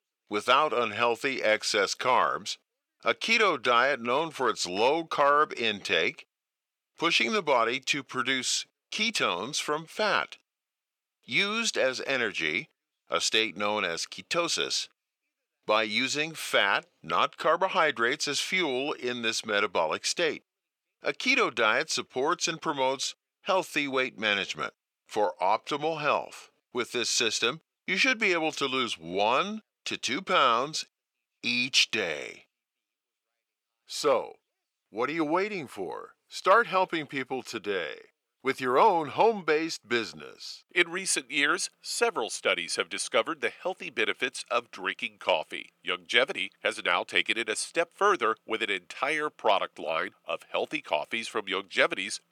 without unhealthy excess carbs. A keto diet known for its low carb intake, pushing the body to produce ketones from fat. Used as energy, a state known as ketosis, by using fat, not carbohydrates, as fuel in this metabolic state. A keto diet supports and promotes healthy weight management for optimal health. With this system, you should be able to lose one to two pounds each day. So, what are you waiting for? Start helping people today. With your own home based business. In recent years, several studies have discovered the healthy benefits of drinking coffee. Longevity has now taken it a step further with an entire product line of healthy coffees from Longevity's